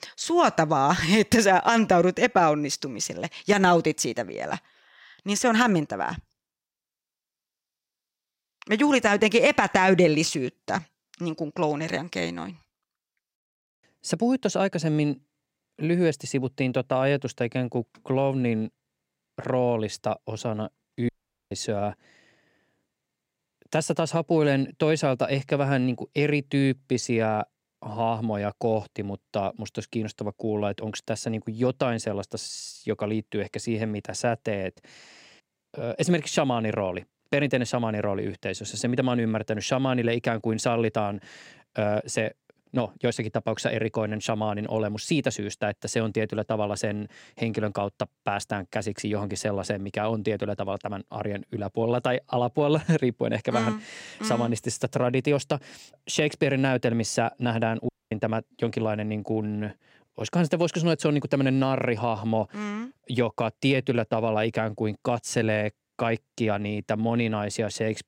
suotavaa, että sä antaudut epäonnistumiselle ja nautit siitä vielä. Niin se on hämmentävää. Me juhlitaan jotenkin epätäydellisyyttä niin kuin keinoin. Sä puhuit tuossa aikaisemmin, lyhyesti sivuttiin tota ajatusta ikään kuin kloonin roolista osana yhteisöä. Tässä taas hapuilen toisaalta ehkä vähän niin kuin erityyppisiä hahmoja kohti, mutta musta olisi kiinnostava kuulla, että onko tässä niin kuin jotain sellaista, joka liittyy ehkä siihen, mitä sä teet. Esimerkiksi shamanin rooli perinteinen shamanin rooli yhteisössä. Se, mitä mä oon ymmärtänyt, shamanille ikään kuin sallitaan ö, se, no – joissakin tapauksissa erikoinen shamanin olemus siitä syystä, että se on tietyllä tavalla sen henkilön kautta – päästään käsiksi johonkin sellaiseen, mikä on tietyllä tavalla tämän arjen yläpuolella tai alapuolella, riippuen – ehkä mm, vähän mm. shamanistisesta traditiosta. Shakespearein näytelmissä nähdään usein tämä jonkinlainen niin kuin – voisi sanoa, että se on niin tämmöinen narrihahmo, mm. joka tietyllä tavalla ikään kuin katselee – kaikkia niitä moninaisia